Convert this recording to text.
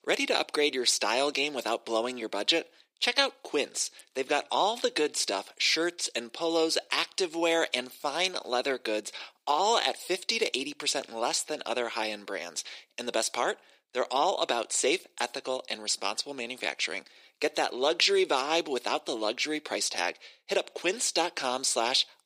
Ready to upgrade your style game without blowing your budget? Check out Quince. They've got all the good stuff, shirts and polos, activewear and fine leather goods, all at 50 to 80% less than other high end brands. And the best part, they're all about safe, ethical and responsible manufacturing. Get that luxury vibe without the luxury price tag. Hit up quince.com slash